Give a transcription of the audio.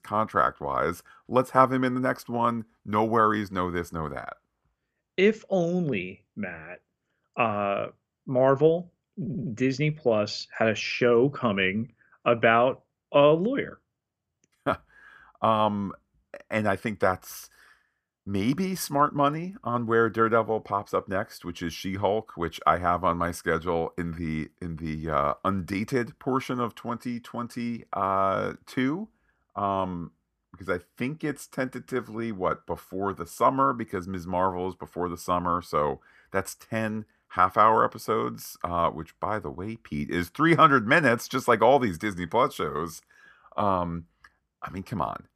contract wise. Let's have him in the next one. No worries. No this, no that if only matt uh marvel disney plus had a show coming about a lawyer um and i think that's maybe smart money on where daredevil pops up next which is she hulk which i have on my schedule in the in the uh, undated portion of 2022 um because i think it's tentatively what before the summer because ms marvel is before the summer so that's 10 half hour episodes uh, which by the way pete is 300 minutes just like all these disney plus shows um i mean come on